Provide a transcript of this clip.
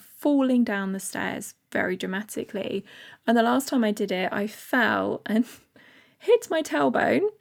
falling down the stairs very dramatically, and the last time I did it, I fell and. Hit my tailbone